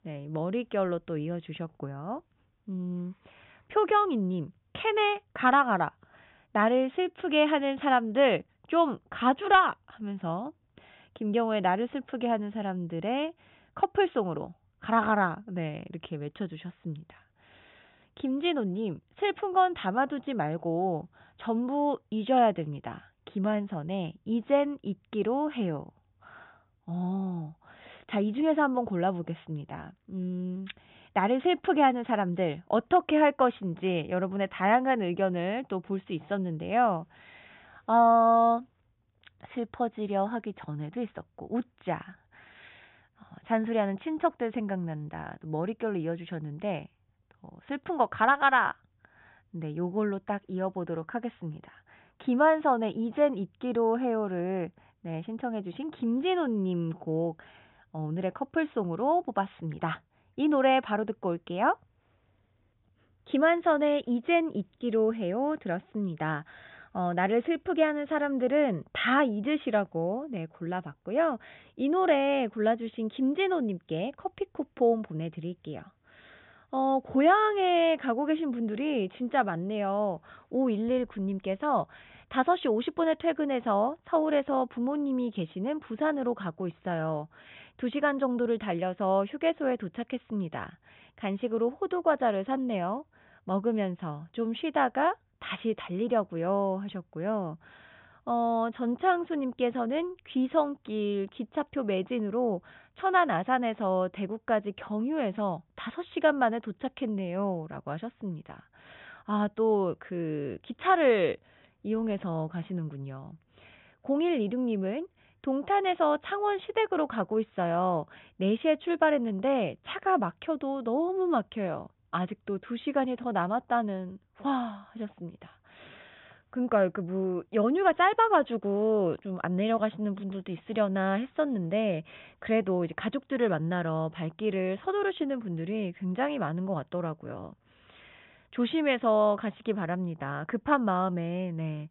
네, 머릿결로 또 이어주셨고요. 음, 표경이님 캔에 가라가라. 가라. 나를 슬프게 하는 사람들, 좀 가주라! 하면서, 김경호의 나를 슬프게 하는 사람들의 커플송으로, 가라가라! 가라. 네, 이렇게 외쳐주셨습니다. 김진호님, 슬픈 건 담아두지 말고, 전부 잊어야 됩니다. 김환선의 이젠 잊기로 해요. 어 자, 이 중에서 한번 골라보겠습니다. 음, 나를 슬프게 하는 사람들, 어떻게 할 것인지, 여러분의 다양한 의견을 또볼수 있었는데요. 어, 슬퍼지려 하기 전에도 있었고, 웃자. 어, 잔소리하는 친척들 생각난다. 또 머릿결로 이어주셨는데, 어, 슬픈 거 가라가라! 가라. 네, 요걸로 딱 이어보도록 하겠습니다. 김한선의 이젠 잊기로 해요를 네, 신청해주신 김진호님 곡, 어, 오늘의 커플송으로 뽑았습니다. 이 노래 바로 듣고 올게요. 김한선의 이젠 잊기로 해요 들었습니다. 어, 나를 슬프게 하는 사람들은 다 잊으시라고, 네, 골라봤고요. 이 노래 골라주신 김진호님께 커피쿠폰 보내드릴게요. 어, 고향에 가고 계신 분들이 진짜 많네요. 5119 님께서 5시 50분에 퇴근해서 서울에서 부모님이 계시는 부산으로 가고 있어요. 2시간 정도를 달려서 휴게소에 도착했습니다. 간식으로 호두과자를 샀네요. 먹으면서 좀 쉬다가 다시 달리려고요. 하셨고요. 어, 전창수님께서는 귀성길 기차표 매진으로 천안 아산에서 대구까지 경유해서 다섯 시간 만에 도착했네요. 라고 하셨습니다. 아, 또그 기차를 이용해서 가시는군요. 0126님은 동탄에서 창원시댁으로 가고 있어요. 4시에 출발했는데 차가 막혀도 너무 막혀요. 아직도 두 시간이 더 남았다는, 와, 하셨습니다. 그니까, 러그뭐 연휴가 짧아가지고 좀안 내려가시는 분들도 있으려나 했었는데, 그래도 이제 가족들을 만나러 발길을 서두르시는 분들이 굉장히 많은 것 같더라고요. 조심해서 가시기 바랍니다. 급한 마음에, 네,